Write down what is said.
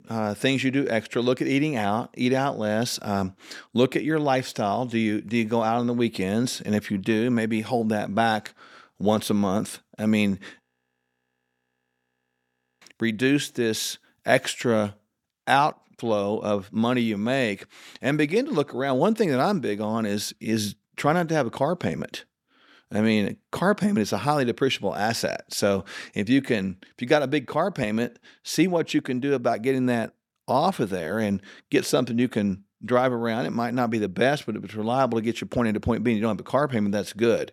uh, things you do extra. Look at eating out. Eat out less. Um, look at your lifestyle. Do you do you go out on the weekends? And if you do, maybe hold that back once a month. I mean, reduce this extra out. Flow of money you make, and begin to look around. One thing that I'm big on is is try not to have a car payment. I mean, a car payment is a highly depreciable asset. So if you can, if you got a big car payment, see what you can do about getting that off of there and get something you can drive around. It might not be the best, but if it's reliable to get you point A to point B. And you don't have a car payment, that's good,